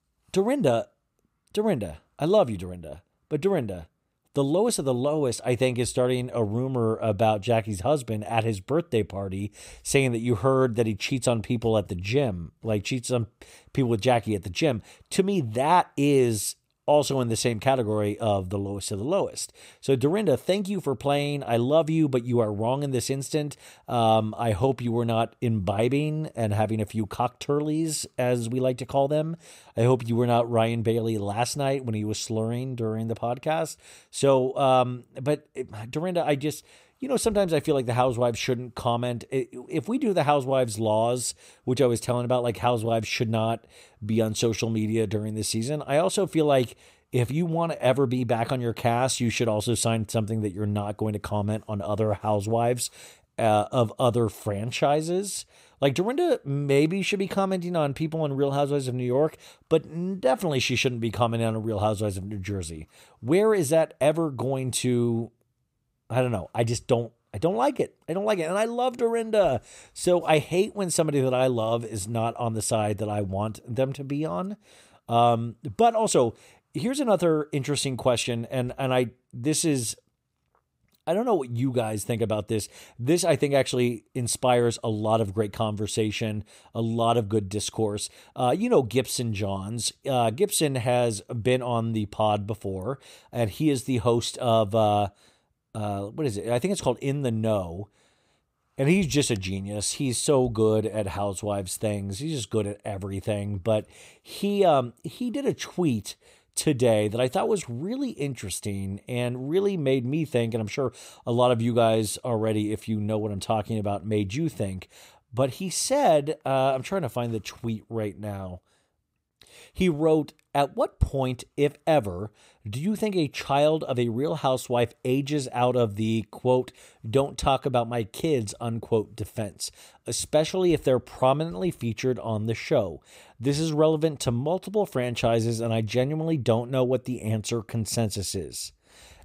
Dorinda, Dorinda, I love you, Dorinda, but Dorinda, the lowest of the lowest, I think, is starting a rumor about Jackie's husband at his birthday party saying that you heard that he cheats on people at the gym, like cheats on people with Jackie at the gym. To me, that is. Also, in the same category of the lowest of the lowest. So, Dorinda, thank you for playing. I love you, but you are wrong in this instant. Um, I hope you were not imbibing and having a few cock as we like to call them. I hope you were not Ryan Bailey last night when he was slurring during the podcast. So, um, but Dorinda, I just. You know, sometimes I feel like the housewives shouldn't comment. If we do the housewives' laws, which I was telling about, like housewives should not be on social media during the season. I also feel like if you want to ever be back on your cast, you should also sign something that you're not going to comment on other housewives uh, of other franchises. Like Dorinda, maybe should be commenting on people in Real Housewives of New York, but definitely she shouldn't be commenting on Real Housewives of New Jersey. Where is that ever going to? I don't know. I just don't I don't like it. I don't like it. And I love Dorinda. So I hate when somebody that I love is not on the side that I want them to be on. Um but also, here's another interesting question and and I this is I don't know what you guys think about this. This I think actually inspires a lot of great conversation, a lot of good discourse. Uh you know Gibson Johns. Uh Gibson has been on the pod before and he is the host of uh uh, what is it? I think it's called in the know and he 's just a genius he 's so good at housewives things he 's just good at everything but he um he did a tweet today that I thought was really interesting and really made me think and i 'm sure a lot of you guys already, if you know what i 'm talking about, made you think, but he said uh, i'm trying to find the tweet right now. He wrote, At what point, if ever, do you think a child of a real housewife ages out of the quote, don't talk about my kids, unquote, defense, especially if they're prominently featured on the show? This is relevant to multiple franchises, and I genuinely don't know what the answer consensus is.